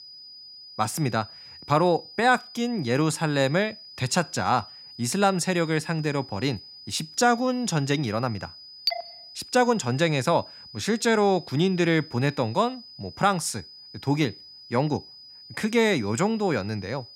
맞습니다 바로 빼앗긴 예루살렘을 대차자 이슬람 세력을 상대로 벌인 십자군 전쟁이 일어납니다. 십자군 전쟁에서 실제로 군인들을 보냈던 건 프랑스, 독일, 영국 크게 요 정도였는데요.